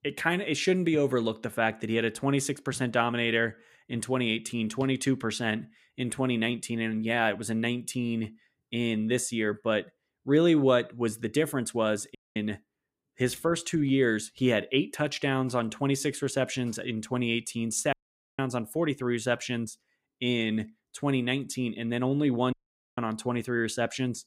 it kind of it shouldn't be overlooked, the fact that he had a 26% dominator in 2018, 22% in 2019, and yeah, it was a 19 in this year. but really what was the difference was in his first two years, he had eight touchdowns on 26 receptions in 2018, seven touchdowns on 43 receptions in 2019 and then only one touchdown on 23 receptions